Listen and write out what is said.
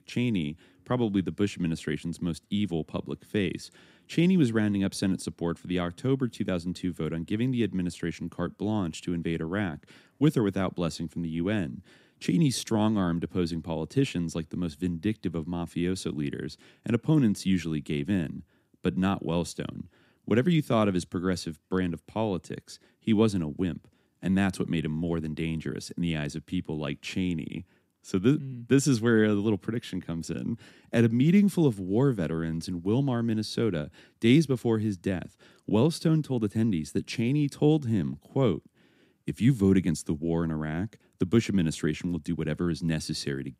Cheney, probably the Bush administration's most evil public face. Cheney was rounding up Senate support for the October 2002 vote on giving the administration carte blanche to invade Iraq. With or without blessing from the UN. Cheney's strong armed opposing politicians, like the most vindictive of mafioso leaders, and opponents usually gave in, but not Wellstone. Whatever you thought of his progressive brand of politics, he wasn't a wimp, and that's what made him more than dangerous in the eyes of people like Cheney. So, th- mm. this is where the little prediction comes in. At a meeting full of war veterans in Wilmar, Minnesota, days before his death, Wellstone told attendees that Cheney told him, quote, if you vote against the war in Iraq, the Bush administration will do whatever is necessary to